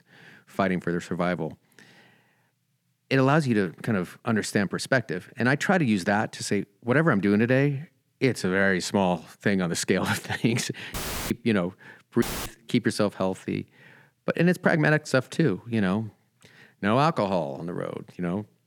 fighting for their survival it allows you to kind of understand perspective and i try to use that to say whatever i'm doing today it's a very small thing on the scale of things keep you know breathe keep yourself healthy but and it's pragmatic stuff too you know no alcohol on the road you know